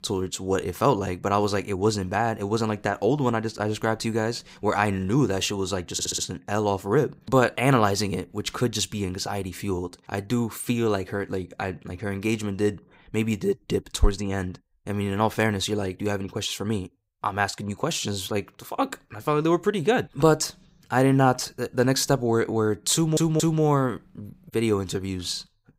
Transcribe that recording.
towards what it felt like. But I was like, it wasn't bad. It wasn't like that old one I just I described to you guys, where I knew that shit was like just an L off rib. But analyzing it, which could just be anxiety fueled, I do feel like her like I like her engagement did maybe did dip towards the end. I mean, in all fairness, you're like, do you have any questions for me? I'm asking you questions. Like the fuck? I felt like they were pretty good, but. I did not. The next step were, were two more video interviews,